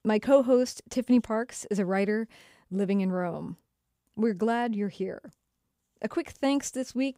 My co-host, Tiffany Parks, is a writer living in Rome. We're glad you're here. A quick thanks this week